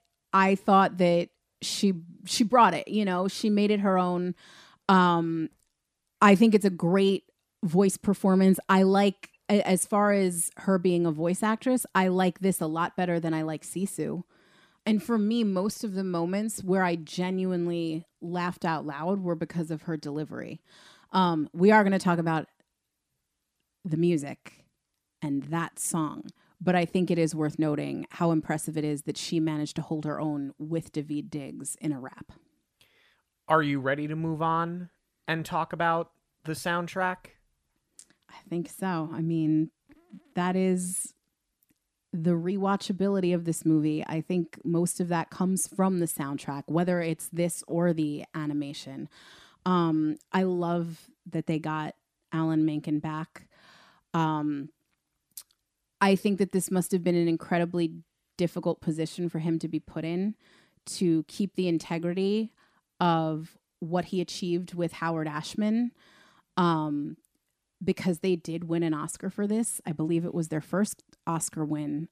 i thought that she she brought it you know she made it her own um i think it's a great voice performance i like as far as her being a voice actress i like this a lot better than i like sisu and for me most of the moments where i genuinely laughed out loud were because of her delivery um we are going to talk about the music and that song but i think it is worth noting how impressive it is that she managed to hold her own with david diggs in a rap. are you ready to move on and talk about the soundtrack i think so i mean that is the rewatchability of this movie i think most of that comes from the soundtrack whether it's this or the animation um i love that they got alan menken back um. I think that this must have been an incredibly difficult position for him to be put in, to keep the integrity of what he achieved with Howard Ashman, um, because they did win an Oscar for this. I believe it was their first Oscar win,